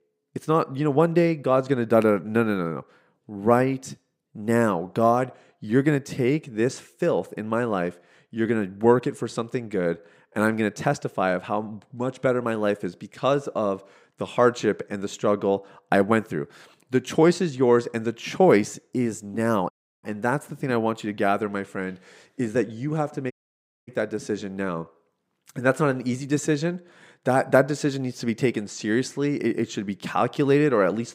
It's not, you know, one day God's gonna no no no no. Right now, God, you're gonna take this filth in my life, you're gonna work it for something good, and I'm gonna testify of how much better my life is because of the hardship and the struggle I went through. The choice is yours, and the choice is now. And that's the thing I want you to gather, my friend, is that you have to make that decision now. And that's not an easy decision. That, that decision needs to be taken seriously. It, it should be calculated or at least